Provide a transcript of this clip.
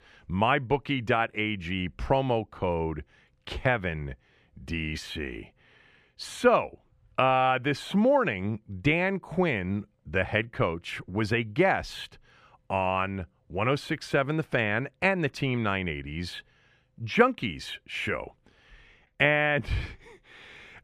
mybookie.ag, promo code Kevin DC. So, uh, this morning, Dan Quinn, the head coach, was a guest on 1067 The Fan and the Team 980's Junkies show. And